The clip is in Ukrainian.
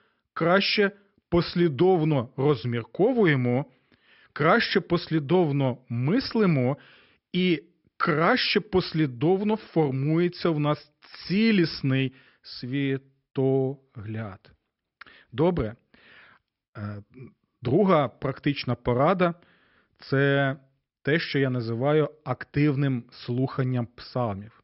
краще послідовно розмірковуємо, краще послідовно мислимо і краще послідовно формується в нас цілісний світогляд. Добре. Друга практична порада це. Те, що я називаю активним слуханням псалмів.